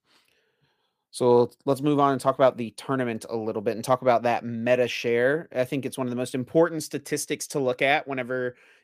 So let's move on and talk about the tournament a little bit and talk about that meta share. I think it's one of the most important statistics to look at whenever